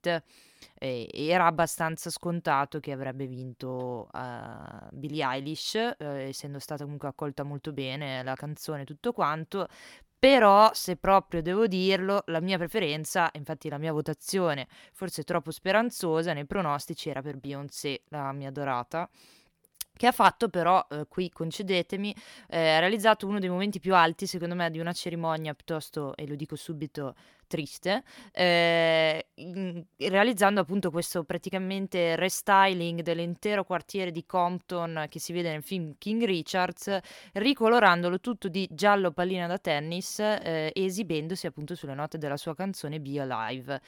era abbastanza scontato che avrebbe vinto uh, Billie Eilish eh, essendo stata comunque accolta molto bene la canzone e tutto quanto però se proprio devo dirlo la mia preferenza infatti la mia votazione forse troppo speranzosa nei pronostici era per Beyoncé la mia adorata che ha fatto però eh, qui concedetemi eh, ha realizzato uno dei momenti più alti secondo me di una cerimonia piuttosto e lo dico subito triste, eh, in, realizzando appunto questo praticamente restyling dell'intero quartiere di Compton che si vede nel film King Richards, ricolorandolo tutto di giallo pallina da tennis e eh, esibendosi appunto sulle note della sua canzone Be Alive.